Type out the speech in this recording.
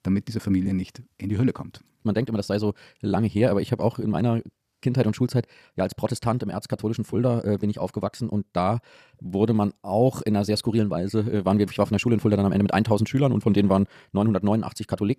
damit diese Familie nicht in die Hölle kommt. Man denkt immer, das sei so lange her, aber ich habe auch in meiner Kindheit und Schulzeit ja, als Protestant im Erzkatholischen Fulda äh, bin ich aufgewachsen und da wurde man auch in einer sehr skurrilen Weise äh, waren wir ich war von der Schule in Fulda dann am Ende mit 1000 Schülern und von denen waren 989